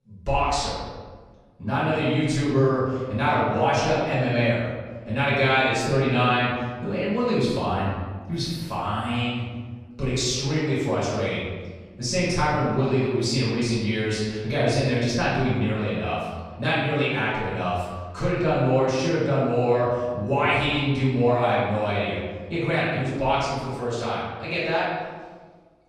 boxer, not another YouTuber and not a washed up MMAer and not a guy that's 39. And Woodley was fine. He was fine, but extremely frustrating. The same Tyron Woodley that we've seen in recent years, a guy who's in there and just not doing nearly enough, not nearly active enough. Could have done more, should have done more. Why he didn't do more, I have no idea. Yeah, granted, he was boxing for the first time. I get that.